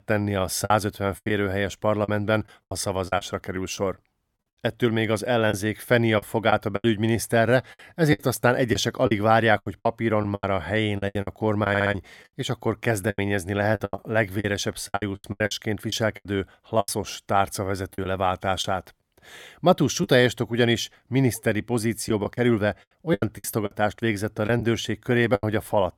tenni a 150 férőhelyes parlamentben, ha szavazásra kerül sor. Ettől még az ellenzék fenia a fogát a belügyminiszterre, ezért aztán egyesek alig várják, hogy papíron már a helyén legyen a kormány, és akkor kezdeményezni lehet a legvéresebb szájú szmeresként viselkedő laszos tárcavezető leváltását. Matus Sutajestok ugyanis miniszteri pozícióba kerülve olyan tisztogatást végzett a rendőrség körében, hogy a